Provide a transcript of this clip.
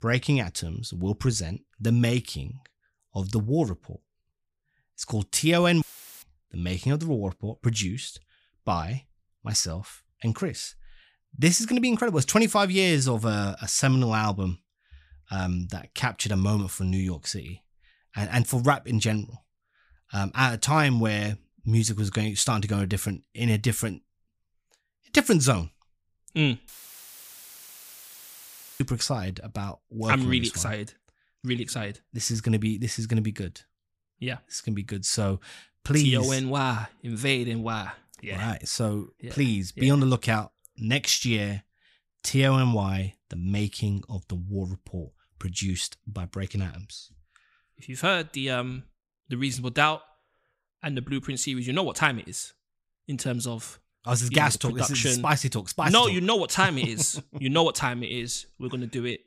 Atoms will present the making of the war report. It's called T O N the making of the War Report, produced by Myself and Chris. This is gonna be incredible. It's twenty five years of a, a seminal album um that captured a moment for New York City and, and for rap in general. Um, at a time where music was going starting to go a different in a different a different zone. Mm. Um, super excited about what I'm really excited. While. Really excited. This is gonna be this is gonna be good. Yeah. This is gonna be good. So please. Yeah. alright so yeah. please be yeah. on the lookout next year, T O M Y, the making of the war report produced by Breaking Atoms. If you've heard the um the reasonable doubt and the blueprint series, you know what time it is. In terms of, oh, this is gas know, talk. This is spicy talk. Spicy no, talk. you know what time it is. you know what time it is. We're gonna do it